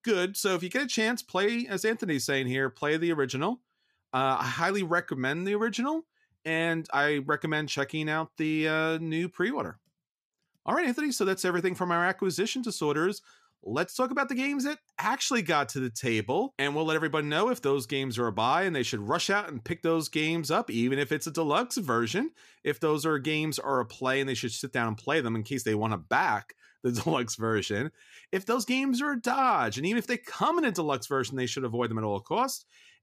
good. So, if you get a chance, play as Anthony's saying here, play the original. Uh, i highly recommend the original and i recommend checking out the uh, new pre-order all right anthony so that's everything from our acquisition disorders let's talk about the games that actually got to the table and we'll let everybody know if those games are a buy and they should rush out and pick those games up even if it's a deluxe version if those are games are a play and they should sit down and play them in case they want to back the deluxe version if those games are a dodge and even if they come in a deluxe version they should avoid them at all costs